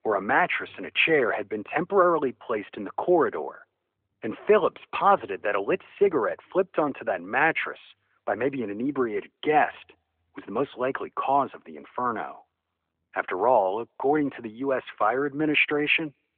where a mattress and a chair had been temporarily placed in the corridor. And Phillips posited that a lit cigarette flipped onto that mattress by maybe an inebriated guest was the most likely cause of the inferno. After all, according to the U.S. Fire Administration,